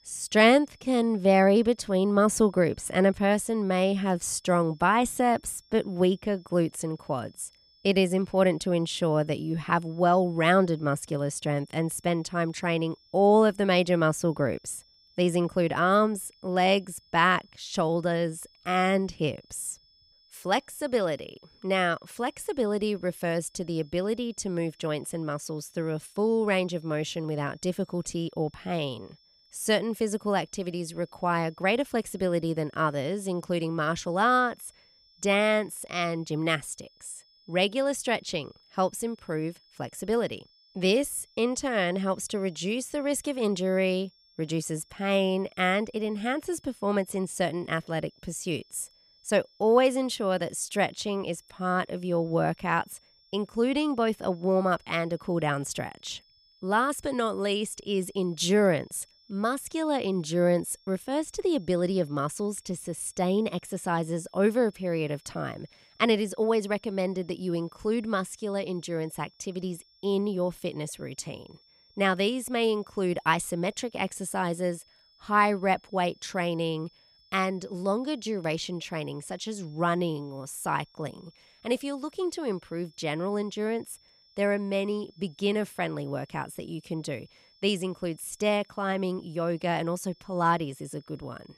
Strength can vary between muscle groups, and a person may have strong biceps but weaker glutes and quads. It is important to ensure that you have well rounded muscular strength and spend time training all of the major muscle groups. These include arms, legs, back, shoulders, and hips. Flexibility. Now, flexibility refers to the ability to move joints and muscles through a full range of motion without difficulty or pain. Certain physical activities require greater flexibility than others, including martial arts, dance, and gymnastics. Regular stretching helps improve flexibility. This, in turn, helps to reduce the risk of injury, reduces pain, and it enhances performance in certain athletic pursuits. So, always ensure that stretching is part of your workouts, including both a warm up and a cool down stretch. Last but not least is endurance. Muscular endurance refers to the ability of muscles to sustain exercises over a period of time, and it is always recommended that you include muscular endurance activities in your fitness routine. Now, these may include isometric exercises, high rep weight training, and longer duration training such as running or cycling. And if you're looking to improve general endurance, There are many beginner friendly workouts that you can do. These include stair climbing, yoga, and also Pilates is a good one.